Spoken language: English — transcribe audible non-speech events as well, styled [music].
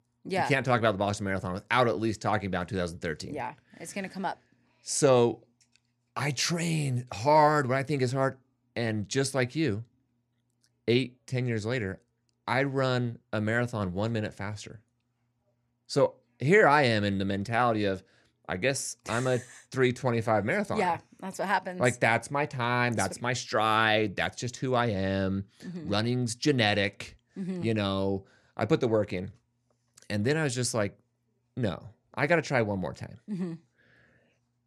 yeah. you can't talk about the Boston marathon without at least talking about 2013. Yeah, it's gonna come up. So I train hard when I think is hard. And just like you, eight, ten years later, I run a marathon one minute faster. So here I am in the mentality of I guess I'm a 325 [laughs] marathon. Yeah, that's what happens. Like, that's my time. That's, that's my stride. Happens. That's just who I am. Mm-hmm. Running's genetic. Mm-hmm. You know, I put the work in. And then I was just like, no, I got to try one more time.